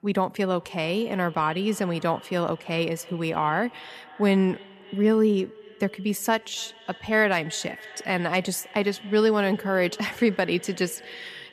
we don't feel okay in our bodies and we don't feel okay as who we are when really. There could be such a paradigm shift, and I just, I just really want to encourage everybody to just